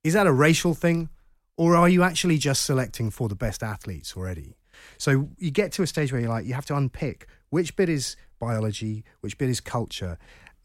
is that a racial thing, or are you actually just selecting for the best athletes already? So you get to a stage where you like you have to unpick which bit is biology, which bit is culture?